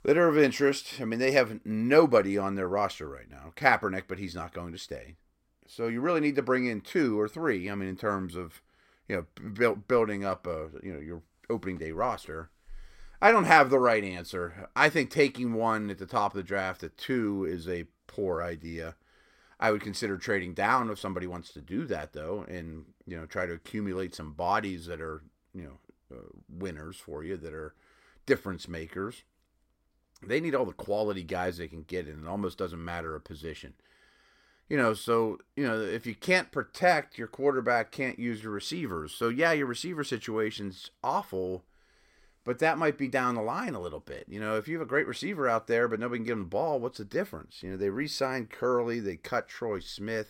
are of interest. I mean, they have nobody on their roster right now. Kaepernick, but he's not going to stay. So you really need to bring in two or three. I mean, in terms of you know build, building up a you know your opening day roster. I don't have the right answer. I think taking one at the top of the draft, at two, is a poor idea. I would consider trading down if somebody wants to do that, though, and you know try to accumulate some bodies that are you know uh, winners for you that are difference makers. They need all the quality guys they can get, and it almost doesn't matter a position, you know. So you know if you can't protect your quarterback, can't use your receivers. So yeah, your receiver situation's awful. But that might be down the line a little bit. You know, if you have a great receiver out there, but nobody can give him the ball, what's the difference? You know, they re signed Curly. They cut Troy